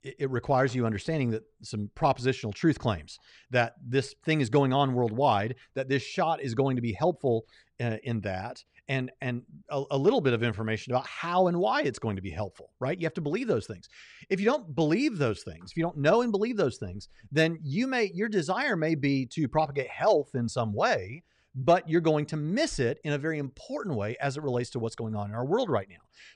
it, it requires you understanding that some propositional truth claims that this thing is going on worldwide, that this shot is going to be helpful uh, in that and and a, a little bit of information about how and why it's going to be helpful right you have to believe those things if you don't believe those things if you don't know and believe those things then you may your desire may be to propagate health in some way but you're going to miss it in a very important way as it relates to what's going on in our world right now.